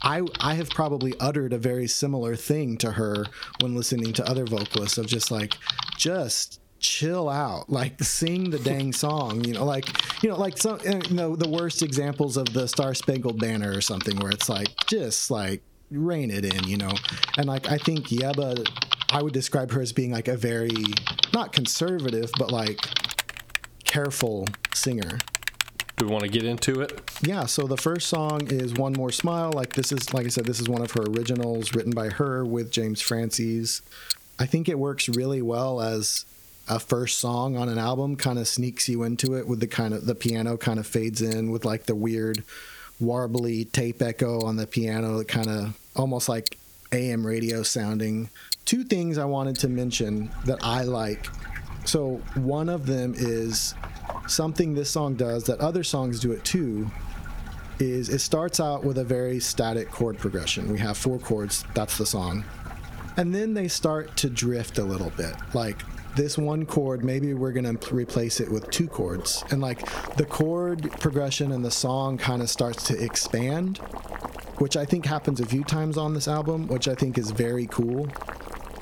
I I have probably uttered a very similar thing to her when listening to other vocalists of just like, just chill out, like sing the dang song, you know, like you know, like some you no know, the worst examples of the Star Spangled Banner or something where it's like just like rein it in, you know, and like I think Yeba, I would describe her as being like a very not conservative but like careful singer. Do we want to get into it? Yeah, so the first song is One More Smile. Like this is like I said this is one of her originals written by her with James Francis. I think it works really well as a first song on an album. Kind of sneaks you into it with the kind of the piano kind of fades in with like the weird warbly tape echo on the piano that kind of almost like AM radio sounding two things i wanted to mention that i like so one of them is something this song does that other songs do it too is it starts out with a very static chord progression we have four chords that's the song and then they start to drift a little bit like this one chord maybe we're going to p- replace it with two chords and like the chord progression and the song kind of starts to expand which i think happens a few times on this album which i think is very cool